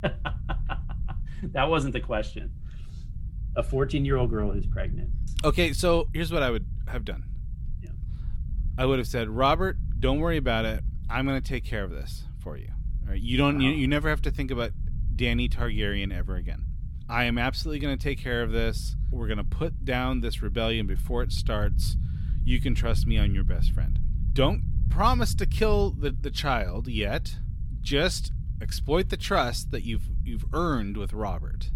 that wasn't the question a 14-year-old girl who's pregnant. Okay, so here's what I would have done. Yeah. I would have said, "Robert, don't worry about it. I'm going to take care of this for you. All right? You yeah. don't you, you never have to think about Danny Targaryen ever again. I am absolutely going to take care of this. We're going to put down this rebellion before it starts. You can trust me on your best friend. Don't promise to kill the the child yet. Just exploit the trust that you've you've earned with Robert.